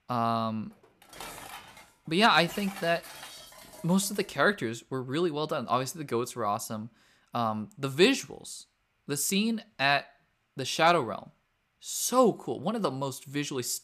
but yeah, I think that most of the characters were really well done. Obviously, the goats were awesome. Um, the visuals, the scene at the Shadow Realm. So cool! One of the most visually